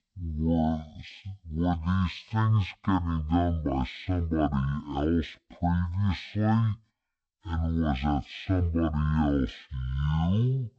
were were these things getting done by somebody else previously? And was that somebody else you